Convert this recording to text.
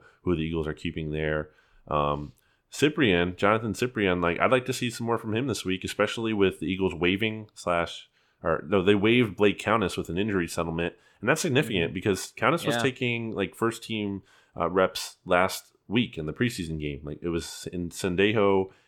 who the Eagles are keeping there. Um Cyprian, Jonathan Cyprian. Like I'd like to see some more from him this week, especially with the Eagles waving slash or no, they waived Blake Countess with an injury settlement, and that's significant mm-hmm. because Countess yeah. was taking like first team uh, reps last week in the preseason game. Like it was in Sendejo